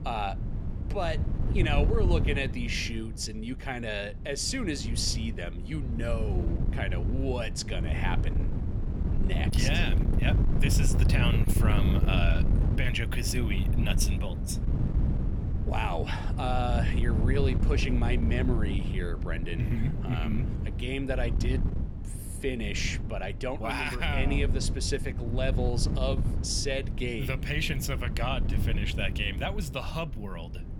but you know we're looking at these shoots and you kind of as soon as you see them you know kind of what's gonna happen next yeah yep this is the town from uh, banjo-kazooie nuts and bolts wow uh you're really pushing my memory here brendan mm-hmm, um, mm-hmm. a game that i did Finish, but I don't wow. remember any of the specific levels of said game. The patience of a god to finish that game. That was the hub world